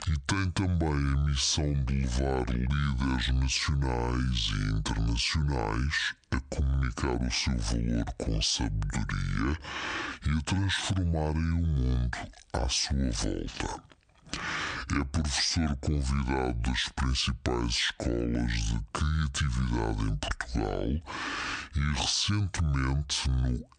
E tem também a missão de levar líderes nacionais e internacionais a comunicar o seu valor com sabedoria e a transformarem o mundo à sua volta. É professor convidado das principais escolas de criatividade em Portugal e, recentemente, no